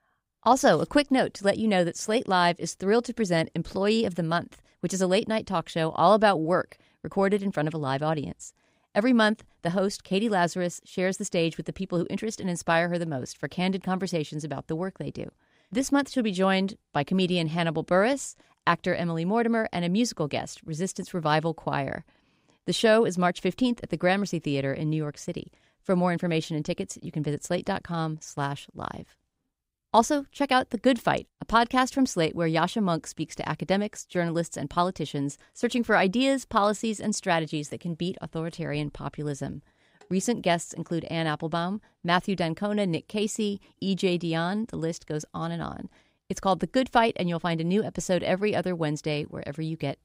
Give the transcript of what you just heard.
also a quick note to let you know that slate live is thrilled to present employee of the month which is a late night talk show all about work recorded in front of a live audience every month the host katie lazarus shares the stage with the people who interest and inspire her the most for candid conversations about the work they do this month she'll be joined by comedian hannibal burris actor emily mortimer and a musical guest resistance revival choir the show is march 15th at the gramercy theater in new york city for more information and tickets you can visit slate.com live also check out the good fight a podcast from slate where yasha monk speaks to academics journalists and politicians searching for ideas policies and strategies that can beat authoritarian populism Recent guests include Anne Applebaum, Matthew Duncona, Nick Casey, E. J. Dion. The list goes on and on. It's called The Good Fight, and you'll find a new episode every other Wednesday wherever you get